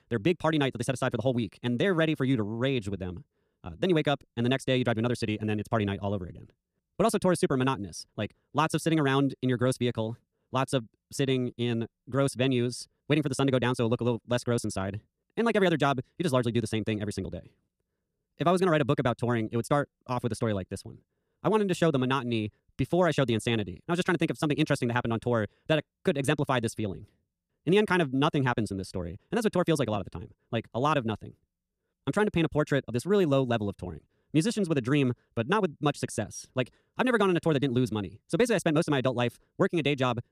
their big party night that they set aside for the whole week and they're ready for you to rage with them. Uh, then you wake up and the next day you drive to another city and then it's party night all over again. But also, tour is super monotonous. Like lots of sitting around in your gross vehicle, lots of sitting in gross venues, waiting for the sun to go down so it'll look a little less gross inside. And like every other job, you just largely do the same thing every single day. If I was going to write a book about touring, it would start off with a story like this one. I wanted to show the monotony. Before I showed the insanity, and I was just trying to think of something interesting that happened on tour that could exemplify this feeling. In the end, kind of nothing happens in this story. And that's what tour feels like a lot of the time like a lot of nothing. I'm trying to paint a portrait of this really low level of touring musicians with a dream, but not with much success. Like, I've never gone on a tour that didn't lose money. So basically, I spent most of my adult life. Working a day job